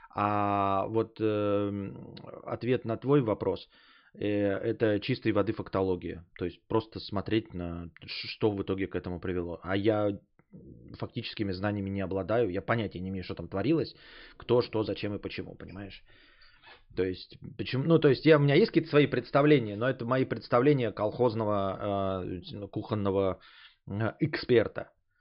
а вот э, ответ на твой вопрос, э, это чистой воды фактология, то есть просто смотреть на ш- что в итоге к этому привело. А я фактическими знаниями не обладаю, я понятия не имею, что там творилось, кто что, зачем и почему, понимаешь. То есть, почему, ну, то есть я, у меня есть какие-то свои представления, но это мои представления колхозного э, кухонного э, эксперта.